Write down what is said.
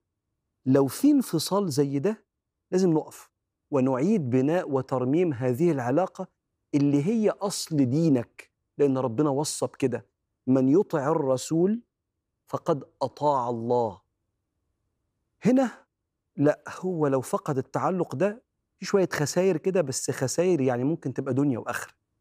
لو في انفصال زي ده لازم نقف ونعيد بناء وترميم هذه العلاقه اللي هي اصل دينك لان ربنا وصى بكده من يطع الرسول فقد أطاع الله هنا لا هو لو فقد التعلق ده في شوية خسائر كده بس خسائر يعني ممكن تبقى دنيا وآخر